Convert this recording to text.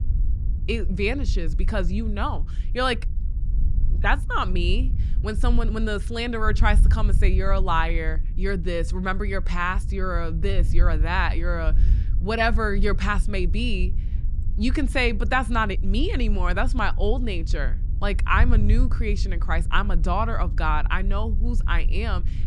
it vanishes because you know. You're like, that's not me. When someone, when the slanderer tries to come and say, you're a liar, you're this, remember your past, you're a this, you're a that, you're a whatever your past may be, you can say, but that's not me anymore. That's my old nature. Like, I'm a new creation in Christ, I'm a daughter of God. I know whose I am.